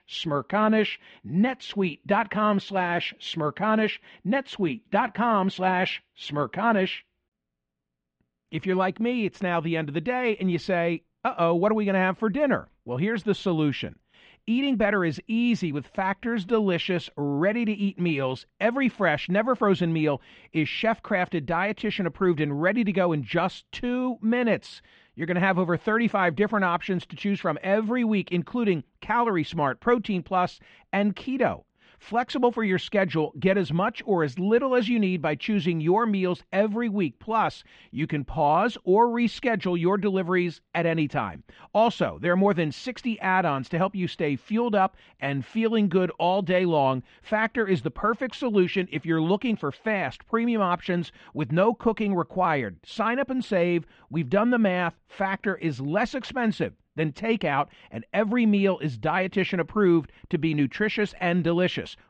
Smirconish. NetSuite.com slash Smirconish. NetSuite.com slash Smirconish. If you're like me, it's now the end of the day and you say, uh oh, what are we going to have for dinner? Well, here's the solution. Eating better is easy with Factors Delicious, ready to eat meals. Every fresh, never frozen meal is chef crafted, dietitian approved, and ready to go in just two minutes. You're going to have over 35 different options to choose from every week, including Calorie Smart, Protein Plus, and Keto. Flexible for your schedule, get as much or as little as you need by choosing your meals every week. Plus, you can pause or reschedule your deliveries at any time. Also, there are more than 60 add ons to help you stay fueled up and feeling good all day long. Factor is the perfect solution if you're looking for fast, premium options with no cooking required. Sign up and save. We've done the math. Factor is less expensive then take out and every meal is dietitian approved to be nutritious and delicious